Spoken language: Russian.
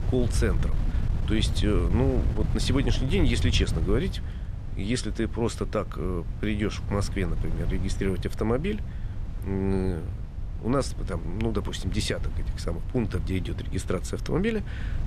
колл-центров. То есть, ну, вот на сегодняшний день, если честно говорить... Если ты просто так придешь к Москве, например, регистрировать автомобиль, у нас там, ну, допустим, десяток этих самых пунктов, где идет регистрация автомобиля,